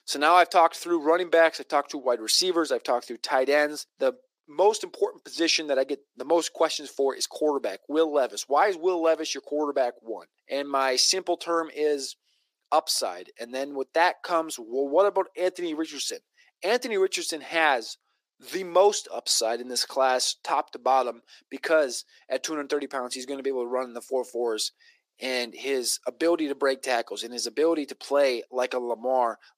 So now I've talked through running backs. I've talked to wide receivers. I've talked through tight ends. The most important position that i get the most questions for is quarterback will levis why is will levis your quarterback one and my simple term is upside and then with that comes well what about anthony richardson anthony richardson has the most upside in this class top to bottom because at 230 pounds he's going to be able to run in the four fours and his ability to break tackles and his ability to play like a lamar